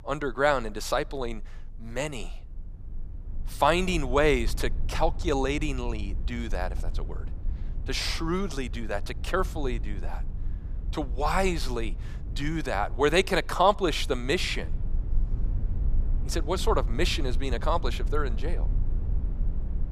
underground and discipling many, finding ways to calculatingly do that, if that's a word, to shrewdly do that, to carefully do that, to wisely do that, where they can accomplish the mission. He said, What sort of mission is being accomplished if they're in jail?